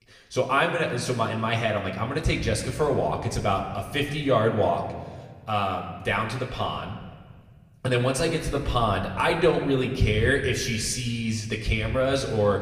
so i'm gonna so my, in my head i'm like i'm gonna take jessica for a walk it's about a 50 yard walk um, down to the pond and then once i get to the pond i don't really care if she sees the cameras or